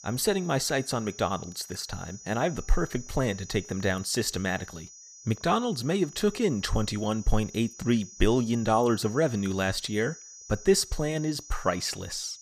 I'm setting my sights on McDonald's this time and I have the perfect plan to take them down systematically McDonald's may have took in 21.83 billion dollars of revenue last year but this plan is priceless